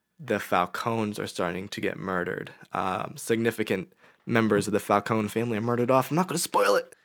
the Falcons are starting to get murdered. Um, significant members of the Falcone family are murdered off. I'm not going to spoil it.